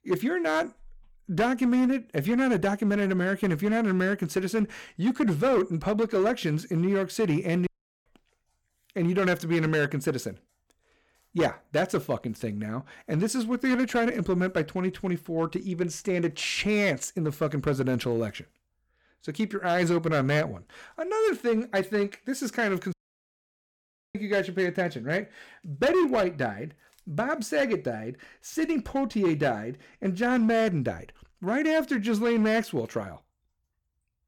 if you're not documented if you're not a documented american if you're not an american citizen you could vote in public elections in new york city and new and you don't have to be an american citizen yeah that's a fucking thing now and this is what they're going to try to implement by 2024 to even stand a chance in the fucking presidential election so keep your eyes open on that one another thing i think this is kind of conspiracy think you guys should pay attention right betty white died Bob Saget died, Sidney Poitier died, and John Madden died, right after Ghislaine Maxwell trial.